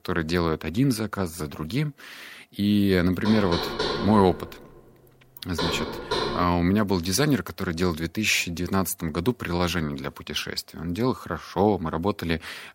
делают один заказ за другим. И, например, вот мой опыт, значит, у меня был дизайнер, который делал в 2019 году приложение для путешествий. Он делал хорошо, мы работали